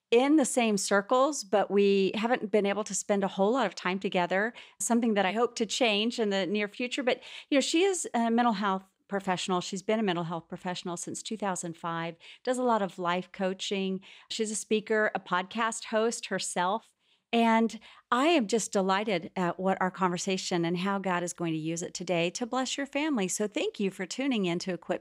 in the same circles, but we haven't been able to spend a whole lot of time together. Something that I hope to change in the near future. But you know, she is a mental health professional. She's been a mental health professional since 2005. Does a lot of life coaching. She's a speaker, a podcast host herself. And I am just delighted at what our conversation and how God is going to use it today to bless your family. So thank you for tuning in to